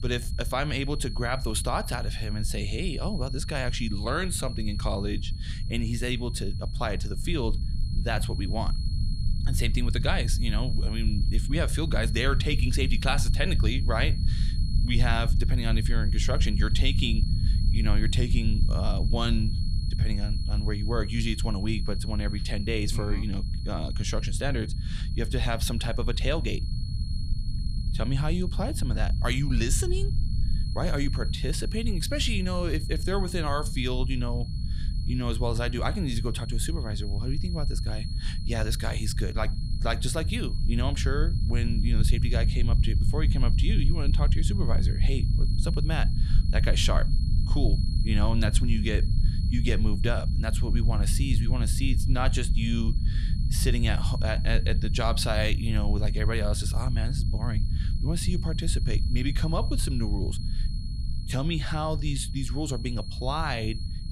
if if I'm able to grab those thoughts out of him and say, hey, oh well, this guy actually learned something in college and he's able to apply it to the field, that's what we want. And same thing with the guys, you know. I mean, if we have field guys, they're taking safety classes technically, right? We have, depending on if you're in construction, you're taking, you know, you're taking uh one depending on, on where you work usually it's one a week but it's one every 10 days for mm-hmm. you know uh, construction standards you have to have some type of a tailgate tell me how you applied some of that are you listening right are you participating especially you know if, if they're within our field you know you know as well as I do i can easily go talk to a supervisor well how do you think about this guy yeah this guy he's good like like just like you you know i'm sure when you know the safety guy came up to you, before he came up to you you want to talk to your supervisor hey what's up with Matt that guy's sharp cool you know and that's when you get you get moved up. And that's what we want to see. is We want to see it's not just you sitting at at at the job site, you know, with like everybody else just, "Oh man, this is boring." We want to see you participate, maybe come up with some new rules. Tell me how these these rules are being applied